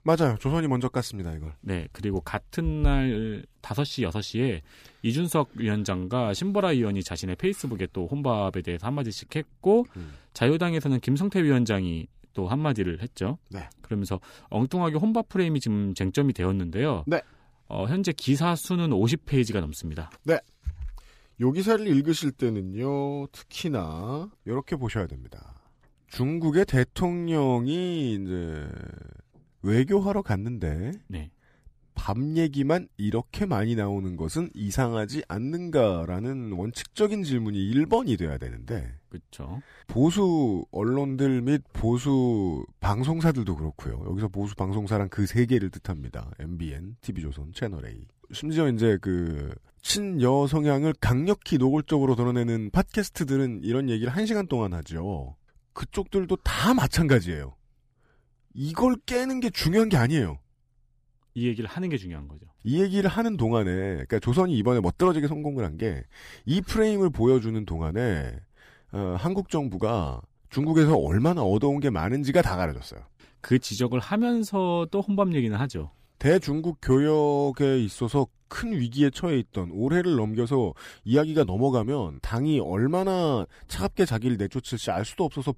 맞아요. 조선이 먼저 갔습니다, 이걸. 네. 그리고 같은 날 5시, 6시에 이준석 위원장과 신보라 의원이 자신의 페이스북에 또 혼밥에 대해서 한마디씩 했고 음. 자유당에서는 김성태 위원장이 또 한마디를 했죠. 네. 그러면서 엉뚱하게 혼밥 프레임이 지금 쟁점이 되었는데요. 네. 어, 현재 기사 수는 50페이지가 넘습니다. 네. 요 기사를 읽으실 때는요, 특히나, 이렇게 보셔야 됩니다. 중국의 대통령이 이제, 외교하러 갔는데, 네. 밤 얘기만 이렇게 많이 나오는 것은 이상하지 않는가라는 원칙적인 질문이 1번이 돼야 되는데 그렇 보수 언론들 및 보수 방송사들도 그렇고요. 여기서 보수 방송사란 그세 개를 뜻합니다. MBN, TV조선, 채널A. 심지어 이제 그 친여성향을 강력히 노골적으로 드러내는 팟캐스트들은 이런 얘기를 한시간 동안 하죠. 그쪽들도 다 마찬가지예요. 이걸 깨는 게 중요한 게 아니에요. 이 얘기를 하는 게 중요한 거죠. 이 얘기를 하는 동안에 그러니까 조선이 이번에 멋들어지게 성공을 한게이 프레임을 보여주는 동안에 어, 한국 정부가 중국에서 얼마나 얻어온 게 많은지가 다 가려졌어요. 그 지적을 하면서또 혼밥 얘기는 하죠. 대중국 교역에 있어서 큰 위기에 처해 있던 올해를 넘겨서 이야기가 넘어가면 당이 얼마나 차갑게 자기를 내쫓을지 알 수도 없어서